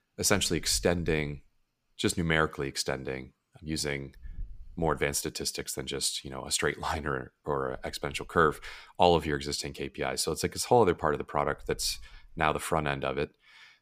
essentially extending, just numerically extending. I'm using more advanced statistics than just you know a straight line or or an exponential curve. All of your existing KPIs. So it's like this whole other part of the product that's now the front end of it,